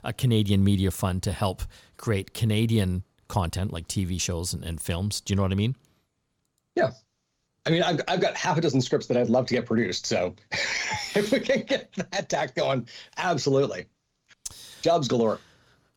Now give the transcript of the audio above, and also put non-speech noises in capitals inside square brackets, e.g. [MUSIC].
a Canadian media fund to help create Canadian content, like TV shows and, and films. Do you know what I mean? Yeah. I mean, I've, I've got half a dozen scripts that I'd love to get produced. So [LAUGHS] if we can get that tack on, absolutely. Jobs galore.